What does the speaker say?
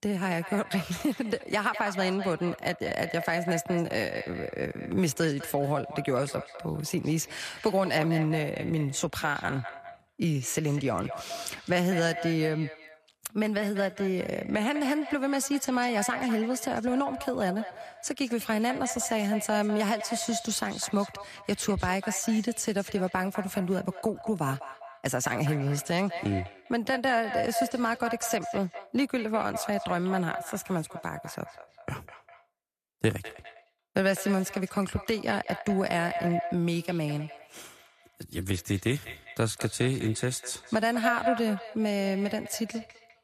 Det har jeg gjort. Jeg har faktisk været inde på den, at jeg faktisk næsten mistede et forhold. Det gjorde jeg så på sin vis. På grund af min, min sopran i Celine Hvad hedder det? Men hvad hedder det? Men han, han, blev ved med at sige til mig, at jeg sang af helvedes til, og jeg blev enormt ked af det. Så gik vi fra hinanden, og så sagde han så, at jeg altid synes, du sang smukt. Jeg turde bare ikke at sige det til dig, fordi jeg var bange for, at du fandt ud af, hvor god du var. Altså, jeg sang af helvede ikke? Mm. Men den der, jeg synes, det er et meget godt eksempel. Lige Ligegyldigt, hvor åndssvage drømme man har, så skal man sgu bakkes op. Ja, det er rigtigt. Men hvad, Simon? Skal vi konkludere, at du er en mega man? Ja, hvis det er det, der skal til en test. Hvordan har du det med, med den titel?